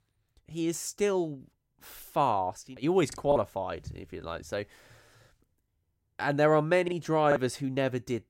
he is still Fast. He always qualified if you like. So and there are many drivers who never did